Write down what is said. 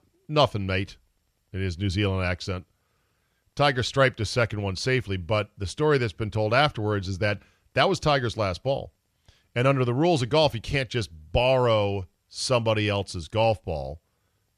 nothing, mate. In his New Zealand accent, Tiger striped a second one safely. But the story that's been told afterwards is that that was Tiger's last ball. And under the rules of golf, you can't just borrow somebody else's golf ball